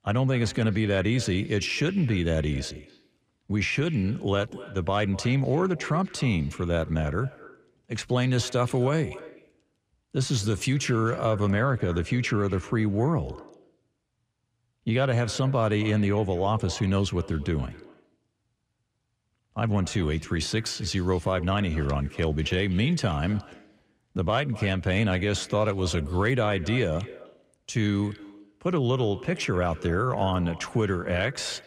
I don't think it's going to be that easy. It shouldn't be that easy. We shouldn't let the Biden team or the Trump team, for that matter, explain this stuff away. This is the future of America, the future of the free world. You got to have somebody in the Oval Office who knows what they're doing. 512-836-0590 here on KLBJ. Meantime, the Biden campaign, I guess, thought it was a great idea to put a little picture out there on Twitter X.